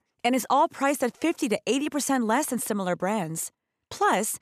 And is all priced at 50 to 80% less than similar brands. Plus,